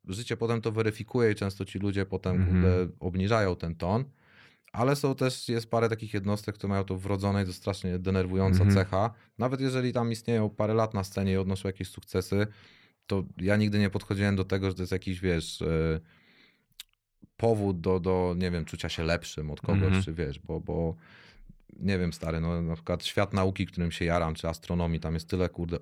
życie potem to weryfikuje i często ci ludzie potem mm-hmm. obniżają ten ton, ale są też, jest parę takich jednostek, które mają to wrodzone i to strasznie denerwująca mm-hmm. cecha. Nawet jeżeli tam istnieją parę lat na scenie i odnoszą jakieś sukcesy, to ja nigdy nie podchodziłem do tego, że to jest jakiś, wiesz, yy, powód do, do, nie wiem, czucia się lepszym od kogoś, mm-hmm. czy wiesz, bo. bo... Nie wiem, stary, no, na przykład świat nauki, którym się jaram, czy astronomii tam jest tyle, kurde,